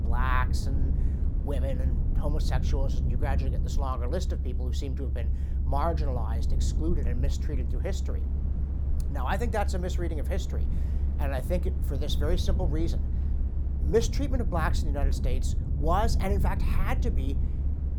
blacks and women and homosexuals, and you gradually get this longer list of people who seem to have been marginalized, excluded, and mistreated through history. Now, I think that's a misreading of history, and I think it, for this very simple reason mistreatment of blacks in the United States was, and in fact, had to be.